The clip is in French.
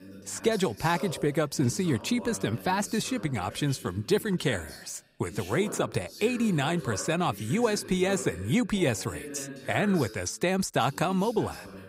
Schedule package pickups and see your cheapest and fastest shipping options from different carriers. With rates up to 89% off USPS and UPS rates. And with the Stamps.com mobile app,